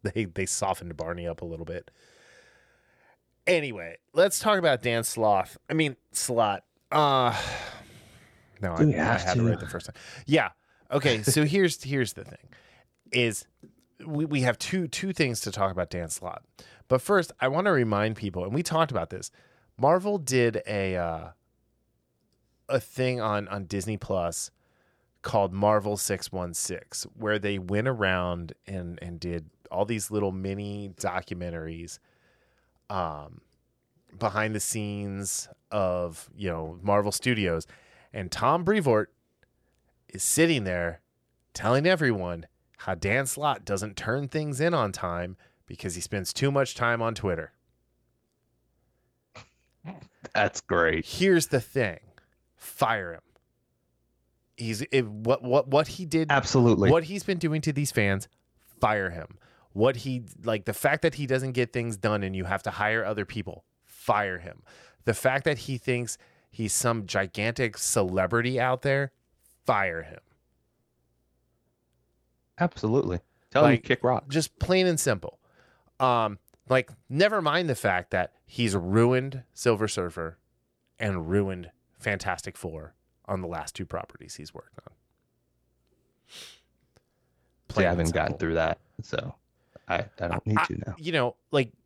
they they softened Barney up a little bit. Anyway, let's talk about Dan Sloth. I mean, slot. Uh, no, Dude, I, have I had to write the first time. Yeah. Okay. So here's here's the thing. Is we we have two two things to talk about Dan Slot. But first, I want to remind people and we talked about this. Marvel did a uh, a thing on on Disney Plus called Marvel 616 where they went around and and did all these little mini documentaries um behind the scenes of, you know, Marvel Studios. And Tom Brevort is sitting there telling everyone how Dan Slot doesn't turn things in on time because he spends too much time on Twitter. That's great. Here's the thing: fire him. He's it, what what what he did. Absolutely, what he's been doing to these fans. Fire him. What he like the fact that he doesn't get things done and you have to hire other people. Fire him. The fact that he thinks he's some gigantic celebrity out there. Fire him absolutely tell me like, kick rock just plain and simple um, like never mind the fact that he's ruined silver surfer and ruined fantastic four on the last two properties he's worked on See, i haven't simple. gotten through that so i, I don't need to I, I, you, you know like